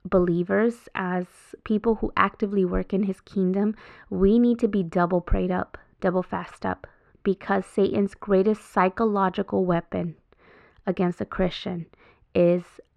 believers, as people who actively work in his kingdom, we need to be double prayed up, double fast up, because Satan's greatest psychological weapon against a Christian is